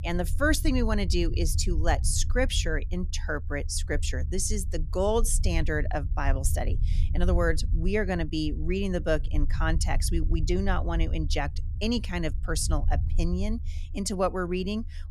and the first thing we want to do is to let scripture interpret scripture this is the gold standard of bible study in other words we are going to be reading the book in context we, we do not want to inject any kind of personal opinion into what we're reading.